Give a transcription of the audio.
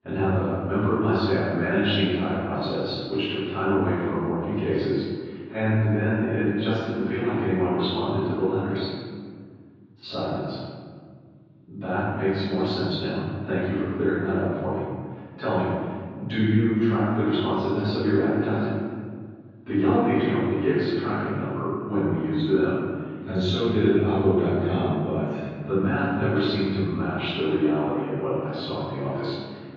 and have a member of my staff manage the entire process, which took time away from working cases, and then it just didn't feel like anyone responded to the letters. Silence. That makes more sense now. Thank you for clearing that up for me. Tell me, do you track the responsiveness of your advertising? The Yellow Page Company gave us a tracking number when we used them, and so did Avo.com, but the math never seemed to match the reality of what I saw at the office.